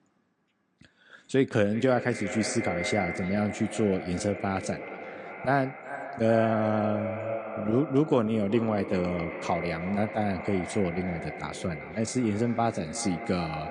，所以可能就要开始去思考一下，怎么样去做颜色发展了。那呃。如如果你有另外的考量，那当然可以做另外的打算了。但是延伸发展是一个